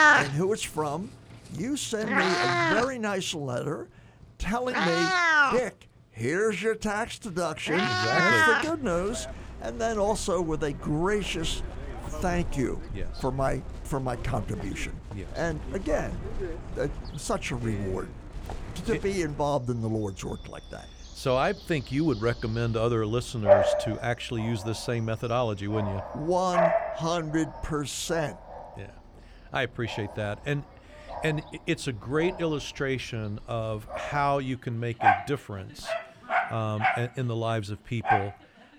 and who it's from. You send me a very nice letter telling me, Dick, here's your tax deduction. Exactly. That's the good news. And then also with a gracious Thank you yes. for my for my contribution. Yes. And again, that such a reward to, to it, be involved in the Lord's work like that. So I think you would recommend other listeners to actually use this same methodology, wouldn't you? One hundred percent. Yeah, I appreciate that, and and it's a great illustration of how you can make a difference um, in the lives of people.